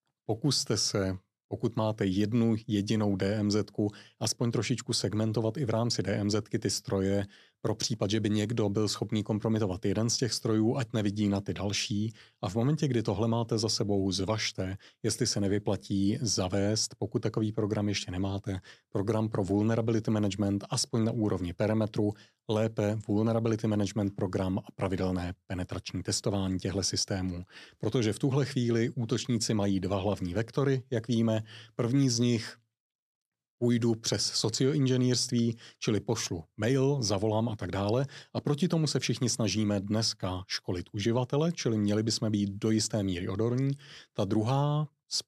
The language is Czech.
pokuste se. Pokud máte jednu jedinou DMZ, aspoň trošičku segmentovat i v rámci DMZ ty stroje. Pro případ, že by někdo byl schopný kompromitovat jeden z těch strojů, ať nevidí na ty další, a v momentě, kdy tohle máte za sebou, zvažte, jestli se nevyplatí zavést, pokud takový program ještě nemáte, program pro vulnerability management, aspoň na úrovni peremetru, lépe vulnerability management program a pravidelné penetrační testování těchto systémů. Protože v tuhle chvíli útočníci mají dva hlavní vektory, jak víme. První z nich půjdu přes socioinženýrství, čili pošlu mail, zavolám a tak dále. A proti tomu se všichni snažíme dneska školit uživatele, čili měli bychom být do jisté míry odorní. Ta druhá z